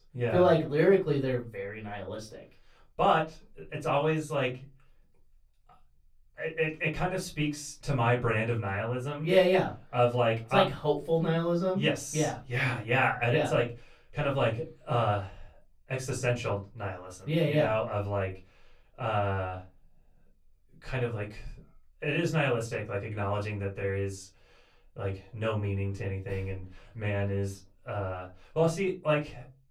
yeah. I feel like lyrically they're very nihilistic. But it's always like, it, it, it kind of speaks to my brand of nihilism. Yeah, yeah. Of like, it's uh, like hopeful nihilism. Yes. Yeah. Yeah, yeah. And yeah. it's like kind of like uh existential nihilism. yeah. yeah. You know, of like, uh, kind of like it is nihilistic like acknowledging that there is like no meaning to anything and man is uh well see like